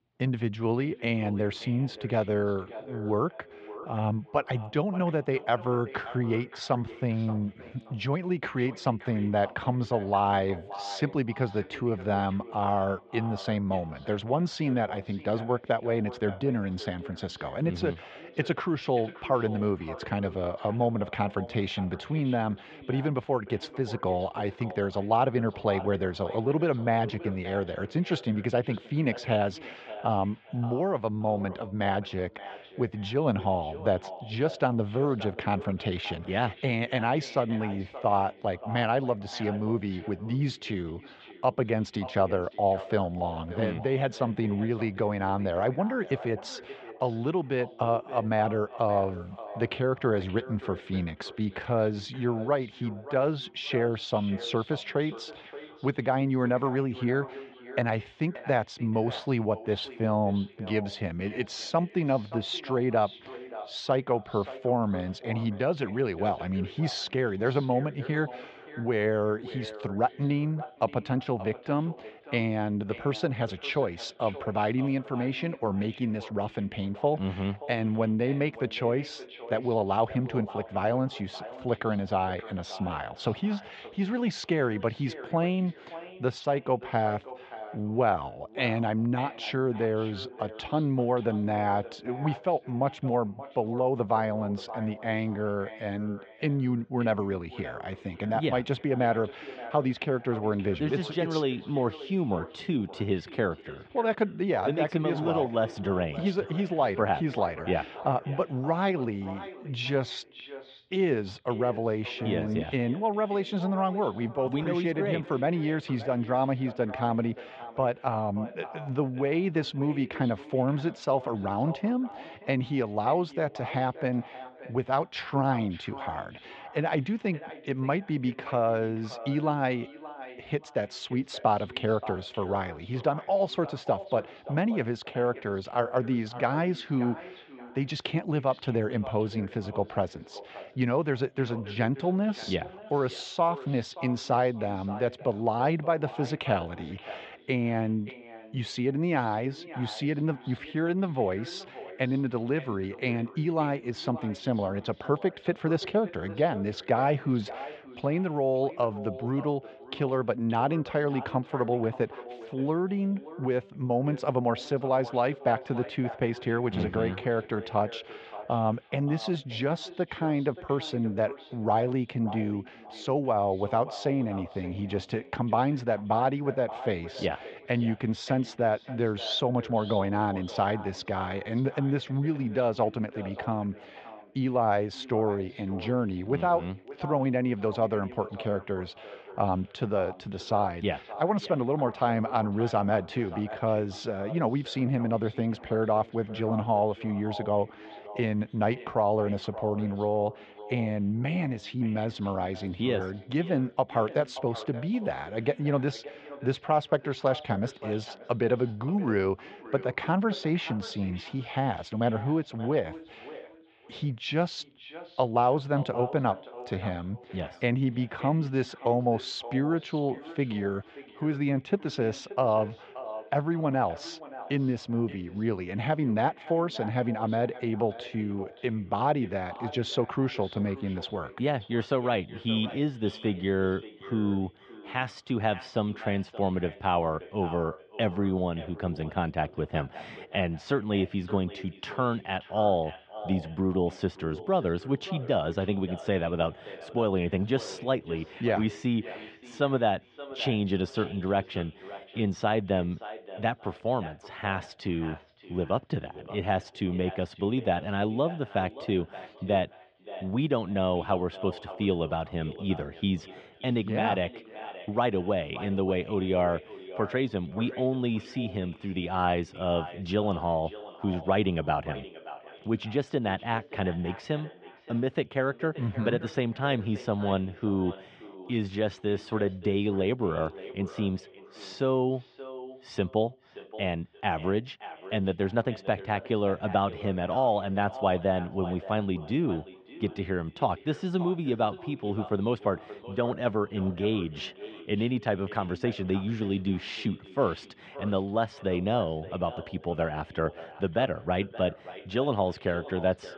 individually, and their scenes together work. Um, but I don't know that they ever create something, jointly create something that comes alive simply because the two of them are in the same moment. There's one scene that I think does work that way, and it's their dinner in San Francisco. And it's, mm-hmm. a, it's a crucial part in the movie. It's kind of a, a moment of confrontation between them. But even before it gets physical, I think there's a lot of interplay where there's a, a little bit of magic in the air there. It's interesting because I think Phoenix has um, more of a moment of magic with Gyllenhaal that's just on the verge of confrontation. Yeah. And, and I suddenly thought, like, man, I'd love to see a movie with these two up against each other all film long. Hmm. They, they had something really going on there. I wonder if it's a little bit uh, a matter of the character as written for Phoenix, because you're right, he does share some surface traits with the guy in You Were Never Really Here, and I think that's mostly what this film gives him. It, it's something of the straight-up... Psycho performance, and he does it really well. I mean, he's scary. There's a moment here where he's threatening a potential victim, and the person has a choice of providing the information or making this rough and painful. Mm -hmm. And when they make the choice that will allow him to inflict violence, you flicker in his eye and a smile. So he's he's really scary, but he's playing the psychopath. Well, and I'm not sure there's a ton more than that. We felt much more below the violence and the anger, and and you were never really here, I think, and that yeah. might just be a matter of how these characters were envisioned. There's it's, just generally it's, more humor too to his character. Well, that could yeah, it that makes that could him be a well. little less deranged. He's he's lighter, he's lighter. Yeah, uh, but Riley just is a revelation is, yeah. in well revelations in the wrong word we've both we appreciated him for many years he's done drama he's done comedy but um, the way this movie kind of forms itself around him and he allows that to happen without trying too hard and i do think it might be because eli hits that sweet spot of characters for riley he's done all sorts of stuff but many of his characters are are these guys who they just can't live up to their imposing physical presence. You know, there's a there's a gentleness yeah. or a softness inside them that's belied by the physicality, and you see it in the eyes, you see it in the you hear it in the voice and in the delivery. And Eli is something similar. It's a perfect fit for this character. Again, this guy who's. Playing the role of the brutal killer, but not entirely comfortable with it, flirting with moments of a more civilized life, back to the toothpaste here, which mm-hmm. is a great character touch. Um, and this is just the kind of person that Riley can do so well without saying anything. He just it combines that body with that face. Yeah. And you can sense that there's so much more going on inside this guy. And, and this really does ultimately become. Eli's story and journey, without mm-hmm. throwing any of those other important characters um, to the to the side. Yeah. I want to spend a little more time on Riz Ahmed too, because uh, you know we've seen him in other things, paired off with Hall a few years ago in Nightcrawler in a supporting role. And man, is he mesmerizing here, he given a part that's supposed to be that. Again, you know this this prospector slash chemist is a bit of a guru, but the conversation scenes he has, no matter who it's with he just allows them to open up to him yes. and he becomes this almost spiritual figure who is the antithesis of everyone else in this movie really and having that force and having ahmed able to embody that is just so crucial to making this work yeah you're so right he is this figure who has to have some transformative power over everyone who comes in contact with him and certainly if he's going to turn at all these brutal sisters, brothers, which he does. I think we can say that without spoiling anything, just slightly. Yeah. We see some of that change in a certain direction inside them. That performance has to live up to that. It has to make us believe that. And I love the fact, too, that we don't know how we're supposed to feel about him either. He's enigmatic yeah. right away in the way ODR portrays him. We only see him through the eyes of Gyllenhaal, who's writing about him. Which just in that act kind of makes him a mythic character. Mm-hmm. But at the same time, he's someone who is just this sort of day laborer and seems so simple and average, and that there's nothing spectacular about him at all. And that's why then, when we finally do get to hear him talk. This is a movie about people who, for the most part, don't ever engage in any type of conversation. They usually do shoot first. And the less they know about the people they're after, the better, right? But Gyllenhaal's character, that's